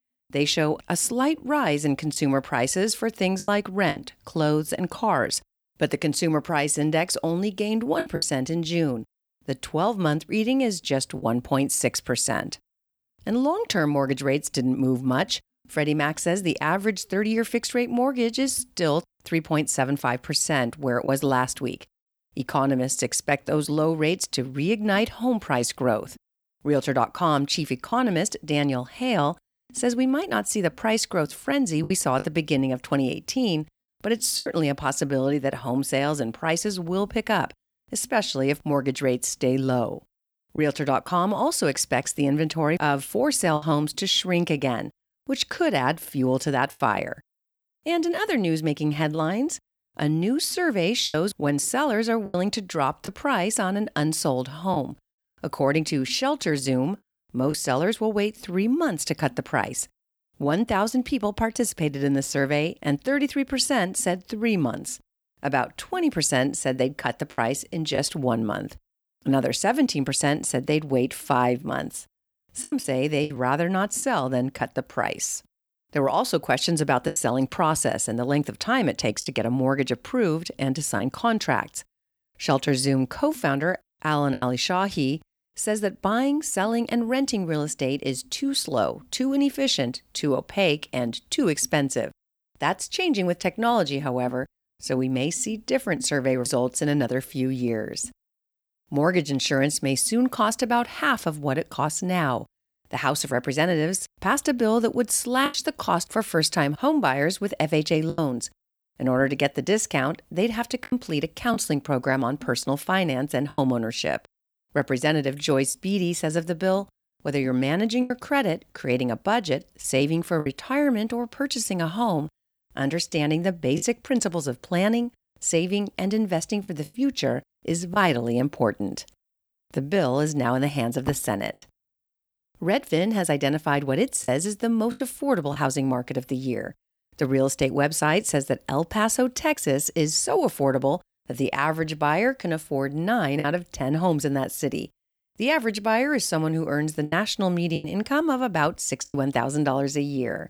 They show a slight rise in consumer prices for things like rent, clothes, and cars. But the Consumer Price Index only gained 1% in June. The 12 month reading is just 1.6%. And long term mortgage rates didn't move much. Freddie Mac says the average 30 year fixed rate mortgage is still 3.75% where it was last week. Economists expect those low rates to reignite home price growth. Realtor.com chief economist Daniel Hale says we might not see the price growth frenzy we saw at the beginning of 2018. But it's certainly a possibility that home sales and prices will pick up, especially if mortgage rates stay low. Realtor.com also expects the inventory of for sale homes to shrink again, which could add fuel to that fire. And in other news making headlines, a new survey shows when sellers are willing to drop the price on an unsold home. According to ShelterZoom, most sellers will wait three months to cut the price. 1,000 people participated in the survey and 33% said three months. About 20% said they'd cut the price in just one month. Another 17% said they'd wait five months. Some say they'd rather not sell than cut the price. There were also questions about the selling process and the length of time it takes to get a mortgage approved and to sign contracts. Shelter Zoom co founder Alan Ali Shahi. Says that buying, selling, and renting real estate is too slow, too inefficient, too opaque, and too expensive. That's changing with technology, however, so we may see different survey results in another few years. Mortgage insurance may soon cost about half of what it costs now. The House of Representatives passed a bill that would slash the cost for first time homebuyers with FHA loans. In order to get the discount, they'd have to complete a counseling program on personal finance and homeownership. Representative Joyce Beatty says of the bill whether you're managing your credit, creating a budget, saving for retirement, or purchasing a home, understanding the basic principles of planning, saving, and investing for the future is vitally important. The bill is now in the hands of the Senate. Redfin has identified what it says is the most affordable housing market of the year. The real estate website says that El Paso, Texas, is so affordable. That the average buyer can afford nine out of 10 homes in that city. The average buyer is someone who earns the national median income of about $61,000 a year.